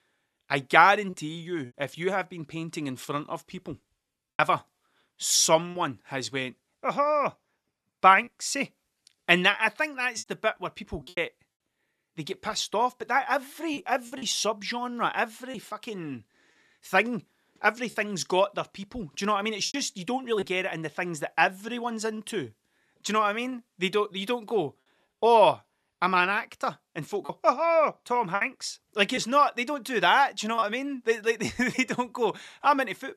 I guarantee you, if you have been painting in front of people ever, someone has went, "Aha." Banksy, and that, I think that's the bit where people get they get pissed off. But that every every subgenre, every fucking thing, everything's got their people. Do you know what I mean? It's just you don't really get it in the things that everyone's into. Do you know what I mean? They don't. You don't go, oh, I'm an actor, and folk go, ha oh, ha, oh, Tom Hanks. Like it's not. They don't do that. Do you know what I mean? They, they, they, they don't go, I'm into